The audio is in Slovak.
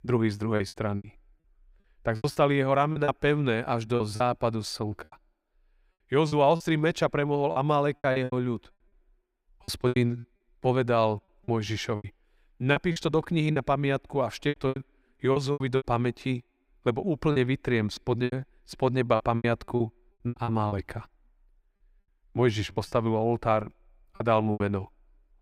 druhý z druhej strany. Tak zostali jeho ramena pevné až do západu slnka. Jozu a ostri meča premovol Amáleka a jeho ľud. Hospodin povedal Mojžišovi, napíš to do knihy na pamiatku a vštep to j- Jozovi do pamäti, lebo úplne vytriem spod neba, spod neba pamiatku na Amáleka. Mojžiš postavil oltár a dal mu meno.